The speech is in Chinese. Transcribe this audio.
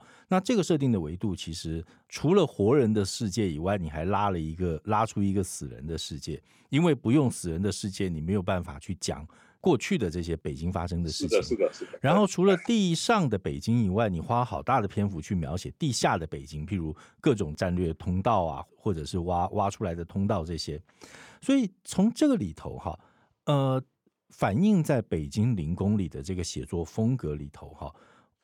，那这个设定的维度其实除了活人的世界以外，你还拉了一个拉出一个死人的世界，因为不用死人的世界，你没有办法去讲。过去的这些北京发生的事情，然后除了地上的北京以外，你花好大的篇幅去描写地下的北京，譬如各种战略通道啊，或者是挖挖出来的通道这些。所以从这个里头哈，呃，反映在北京零公里的这个写作风格里头哈